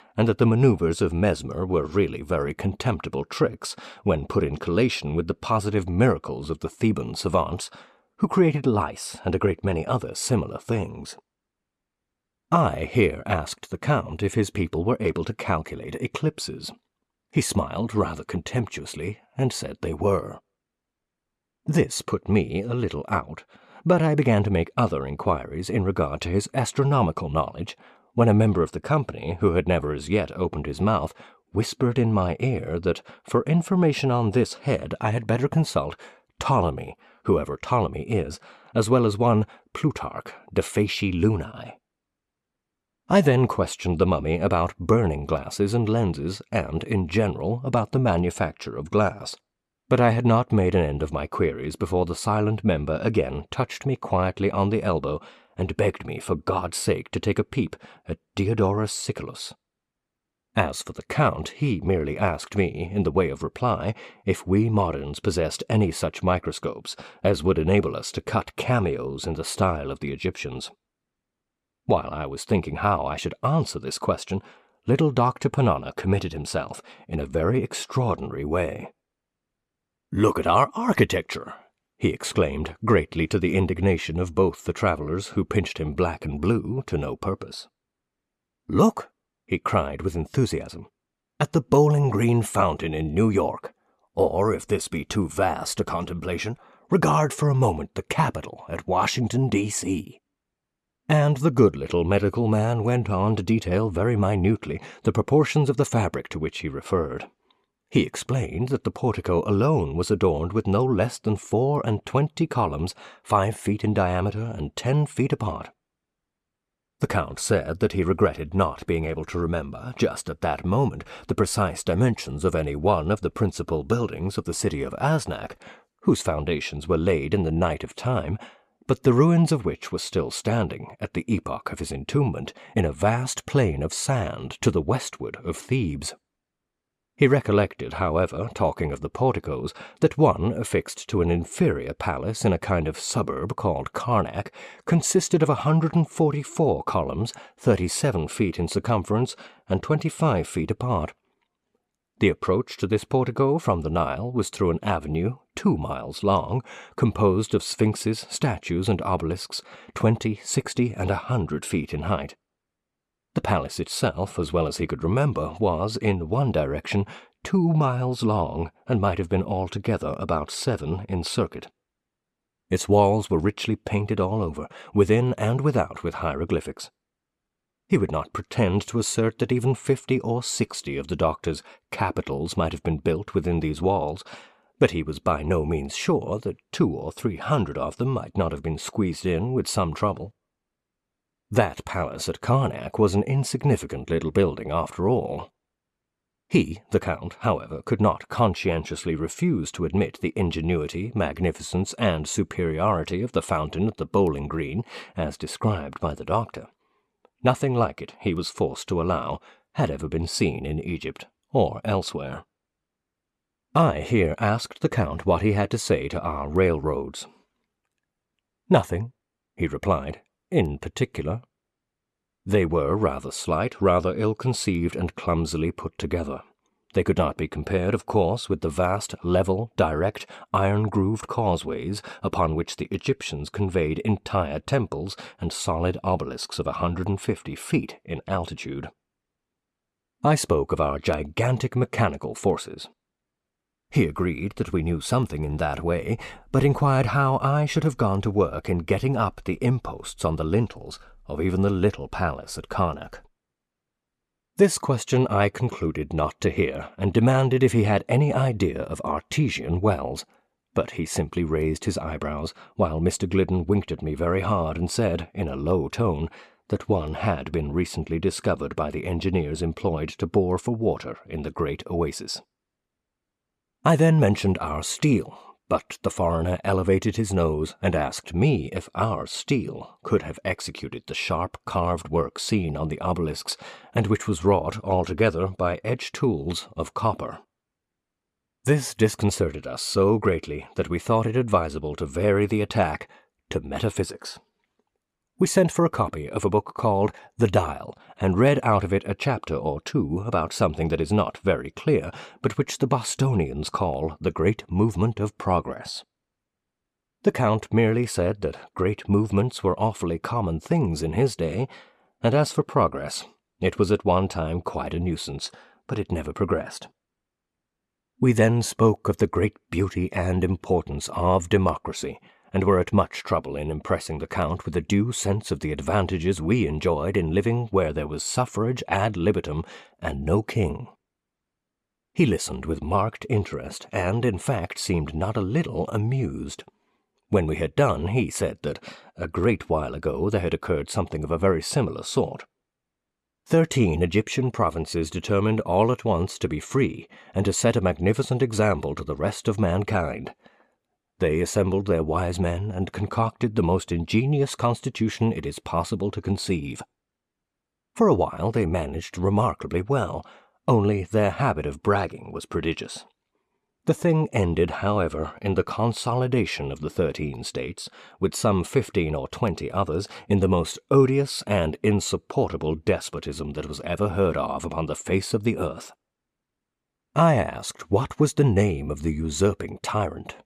and that the maneuvers of Mesmer were really very contemptible tricks when put in collation with the positive miracles of the Theban savants, who created lice and a great many other similar things. I here asked the Count if his people were able to calculate eclipses. He smiled rather contemptuously, and said they were. This put me a little out, but I began to make other inquiries in regard to his astronomical knowledge, when a member of the company, who had never as yet opened his mouth, whispered in my ear that for information on this head I had better consult Ptolemy, whoever Ptolemy is, as well as one Plutarch, De Faci Lunae. I then questioned the mummy about burning glasses and lenses and, in general, about the manufacture of glass; but I had not made an end of my queries before the silent member again touched me quietly on the elbow and begged me for God's sake to take a peep at Diodorus Siculus. As for the count, he merely asked me, in the way of reply, if we moderns possessed any such microscopes as would enable us to cut cameos in the style of the Egyptians. While I was thinking how I should answer this question, little Dr. Panana committed himself in a very extraordinary way. Look at our architecture! he exclaimed, greatly to the indignation of both the travelers, who pinched him black and blue to no purpose. Look, he cried with enthusiasm, at the Bowling Green Fountain in New York, or if this be too vast a contemplation, regard for a moment the Capitol at Washington, D.C and the good little medical man went on to detail very minutely the proportions of the fabric to which he referred he explained that the portico alone was adorned with no less than 4 and 20 columns 5 feet in diameter and 10 feet apart the count said that he regretted not being able to remember just at that moment the precise dimensions of any one of the principal buildings of the city of asnac whose foundations were laid in the night of time but the ruins of which were still standing, at the epoch of his entombment, in a vast plain of sand to the westward of Thebes. He recollected, however, talking of the porticoes, that one, affixed to an inferior palace in a kind of suburb called Karnak, consisted of a hundred and forty four columns, thirty seven feet in circumference and twenty five feet apart. The approach to this portico from the Nile was through an avenue two miles long, composed of sphinxes, statues, and obelisks, twenty, sixty, and a hundred feet in height. The palace itself, as well as he could remember, was, in one direction, two miles long, and might have been altogether about seven in circuit. Its walls were richly painted all over, within and without, with hieroglyphics. He would not pretend to assert that even fifty or sixty of the Doctor's "capitals" might have been built within these walls, but he was by no means sure that two or three hundred of them might not have been squeezed in with some trouble. That palace at Karnak was an insignificant little building, after all. He, the Count, however, could not conscientiously refuse to admit the ingenuity, magnificence, and superiority of the fountain at the bowling green, as described by the Doctor. Nothing like it, he was forced to allow, had ever been seen in Egypt or elsewhere. I here asked the Count what he had to say to our railroads. Nothing, he replied, in particular. They were rather slight, rather ill conceived, and clumsily put together. They could not be compared, of course, with the vast, level, direct, iron grooved causeways upon which the Egyptians conveyed entire temples and solid obelisks of a hundred and fifty feet in altitude. I spoke of our gigantic mechanical forces. He agreed that we knew something in that way, but inquired how I should have gone to work in getting up the imposts on the lintels of even the little palace at Karnak. This question I concluded not to hear, and demanded if he had any idea of artesian wells, but he simply raised his eyebrows, while Mr. Glidden winked at me very hard and said, in a low tone, that one had been recently discovered by the engineers employed to bore for water in the great oasis. I then mentioned our steel. But the foreigner elevated his nose and asked me if our steel could have executed the sharp carved work seen on the obelisks, and which was wrought altogether by edge tools of copper. This disconcerted us so greatly that we thought it advisable to vary the attack to metaphysics. We sent for a copy of a book called The Dial, and read out of it a chapter or two about something that is not very clear, but which the Bostonians call the Great Movement of Progress. The Count merely said that great movements were awfully common things in his day, and as for progress, it was at one time quite a nuisance, but it never progressed. We then spoke of the great beauty and importance of democracy and were at much trouble in impressing the count with a due sense of the advantages we enjoyed in living where there was suffrage ad libitum and no king. he listened with marked interest and in fact seemed not a little amused when we had done he said that a great while ago there had occurred something of a very similar sort thirteen egyptian provinces determined all at once to be free and to set a magnificent example to the rest of mankind. They assembled their wise men and concocted the most ingenious constitution it is possible to conceive. For a while they managed remarkably well, only their habit of bragging was prodigious. The thing ended, however, in the consolidation of the thirteen states, with some fifteen or twenty others, in the most odious and insupportable despotism that was ever heard of upon the face of the earth. I asked what was the name of the usurping tyrant.